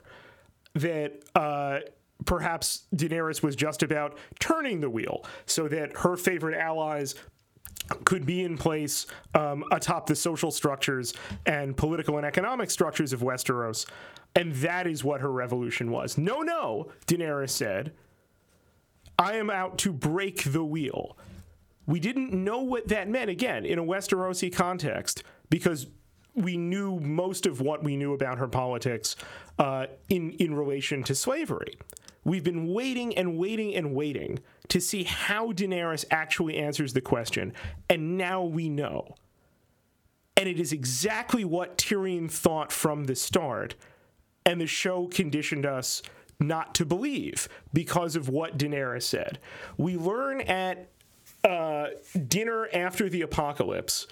that uh, perhaps Daenerys was just about turning the wheel so that her favorite allies could be in place um, atop the social structures and political and economic structures of Westeros. And that is what her revolution was. No, no, Daenerys said. I am out to break the wheel. We didn't know what that meant, again, in a Westerosi context, because we knew most of what we knew about her politics uh, in, in relation to slavery. We've been waiting and waiting and waiting to see how Daenerys actually answers the question, and now we know. And it is exactly what Tyrion thought from the start, and the show conditioned us not to believe. Because of what Daenerys said, we learn at uh, dinner after the apocalypse